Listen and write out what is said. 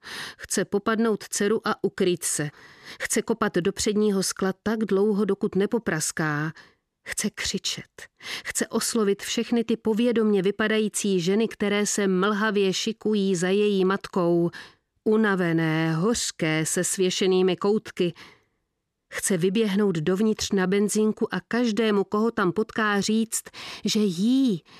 Chce popadnout dceru a ukryt se, chce kopat do předního skla tak dlouho, dokud nepopraská, chce křičet, chce oslovit všechny ty povědomě vypadající ženy, které se mlhavě šikují za její matkou, unavené, hořké se svěšenými koutky. Chce vyběhnout dovnitř na benzínku a každému, koho tam potká, říct, že jí